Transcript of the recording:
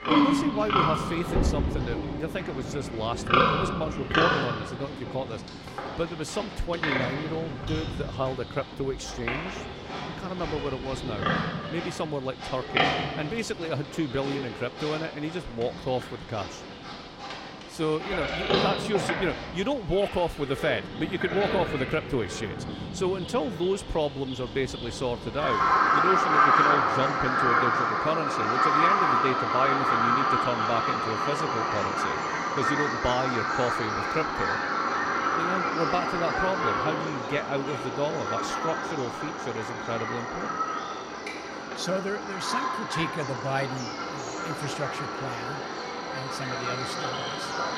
Well, I don't see why we have faith in something that you think it was just last week. There wasn't much reporting on this. I don't know if you caught this. But the it was some twenty nine year old dude that held a crypto exchange i can't remember where it was now, maybe somewhere like Turkey, and basically it had two billion in crypto in it, and he just walked off with the cash so you know you that's your you know you don't walk off with the Fed but you could walk off with a crypto exchange so until those problems are basically sorted out, the notion that we can all jump into a digital currency which at the end of the day to buy anything, you need to turn back into a physical currency because you don't buy your coffee with crypto. You know, we're back to that problem. How do you get out of the dollar? That structural feature is incredibly important. So there, there's some critique of the Biden uh, infrastructure plan, and some of the other stimulus uh,